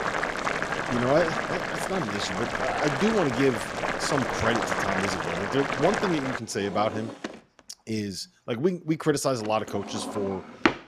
– you know, I, I, it's not an issue, but I do want to give – some credit to Tom Izzo there. Like the one thing that you can say about him is like we we criticize a lot of coaches for uh